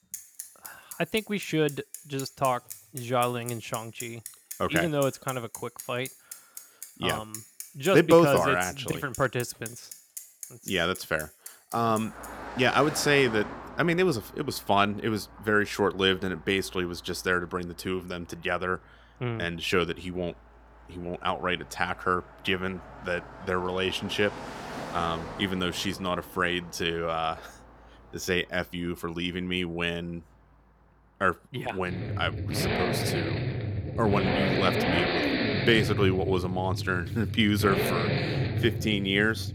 I think we should just talk Ling and Sean Chi. Okay. Even though it's kind of a quick fight, yeah, um, just they because both are, it's different participants. Yeah, that's fair. Um, yeah, I would say that. I mean, it was a, it was fun. It was very short lived, and it basically was just there to bring the two of them together mm. and show that he won't he won't outright attack her, given that their relationship. Um, even though she's not afraid to uh, to say "f you" for leaving me when, or yeah. when I was supposed to. Or when you left me with basically what was a monster and an abuser for fifteen years.